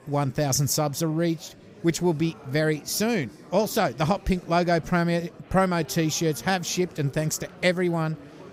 1000 subs are reached which will be very soon also the hot pink logo promo t-shirts have shipped and thanks to everyone